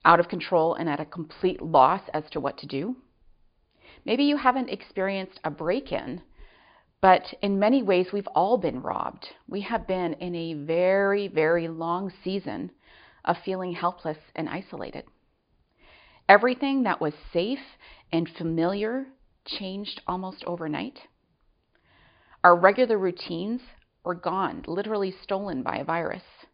Out of control and at a complete loss as to what to do? Maybe you haven't experienced a break in, but in many ways, we've all been robbed. We have been in a very, very long season. Of feeling helpless and isolated. Everything that was safe and familiar changed almost overnight. Our regular routines were gone, literally stolen by a virus.